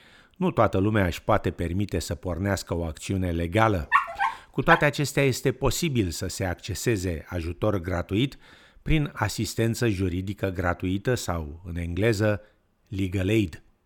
nu toată lumea își poate permite să pornească o acțiune legală. Cu toate acestea este posibil să se acceseze ajutor gratuit prin asistență juridică gratuită sau, în engleză, legal aid.